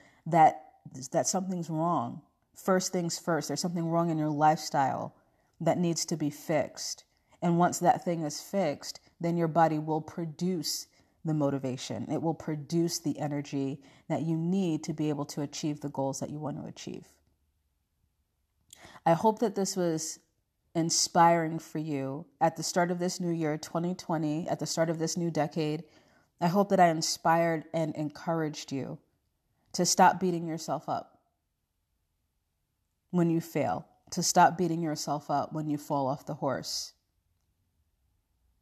that, that something's wrong. First things first, there's something wrong in your lifestyle that needs to be fixed. And once that thing is fixed, then your body will produce. The motivation. It will produce the energy that you need to be able to achieve the goals that you want to achieve. I hope that this was inspiring for you at the start of this new year, 2020, at the start of this new decade. I hope that I inspired and encouraged you to stop beating yourself up when you fail, to stop beating yourself up when you fall off the horse.